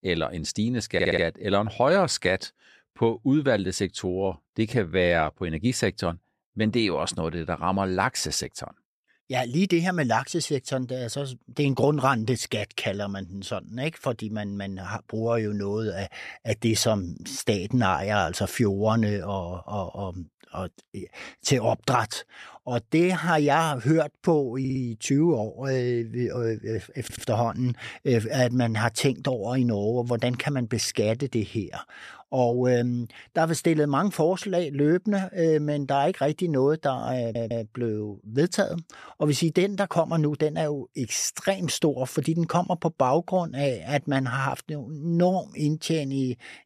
eller en stigende skat, eller en højere skat på udvalgte sektorer. Det kan være på energisektoren, men det er jo også noget det, der rammer laksesektoren. Ja, lige det her med laksesektoren, det er så det er en skat, kalder man den sådan, ikke, fordi man man har, bruger jo noget af, af det som staten ejer, altså fjorderne og, og, og, og ja, til opdræt. Og det har jeg hørt på i 20 år øh, øh, efterhånden, øh, at man har tænkt over i Norge, hvordan kan man beskatte det her. Og øh, der er stillet mange forslag løbende, øh, men der er ikke rigtig noget, der er blevet vedtaget. Og hvis I, den, der kommer nu, den er jo ekstrem stor, fordi den kommer på baggrund af, at man har haft en enorm